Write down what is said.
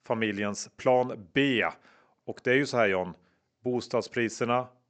familjens plan B. Och det är ju så här John, bostadspriserna